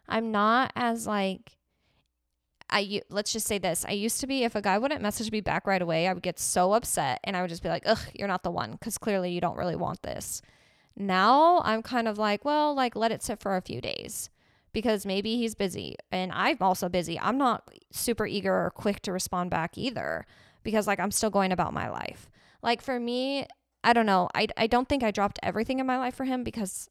I'm not as like I let's just say this. I used to be if a guy wouldn't message me back right away, I would get so upset and I would just be like, "Ugh, you're not the one cuz clearly you don't really want this." Now, I'm kind of like, "Well, like let it sit for a few days." Because maybe he's busy and I'm also busy. I'm not super eager or quick to respond back either because, like, I'm still going about my life. Like, for me, I don't know. I, I don't think I dropped everything in my life for him because